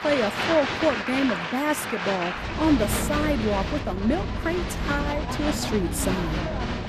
a full court game of basketball on the sidewalk with a milk crate tied to a street sign.